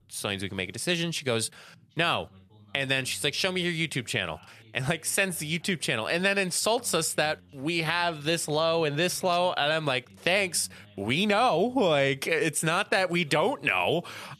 so we can make a decision? She goes, no. And then she's like, "Show me your YouTube channel," and like sends the YouTube channel, and then insults us that we have this low and this low. And I'm like, "Thanks, we know." Like, it's not that we don't know,